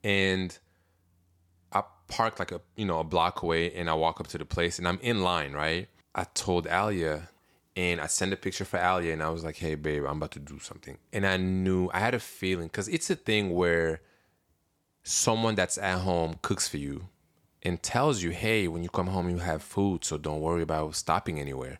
and i parked like a you know a block away and i walk up to the place and i'm in line right i told alia and i sent a picture for alia and i was like hey babe i'm about to do something and i knew i had a feeling because it's a thing where someone that's at home cooks for you and tells you, "Hey, when you come home, you have food, so don't worry about stopping anywhere."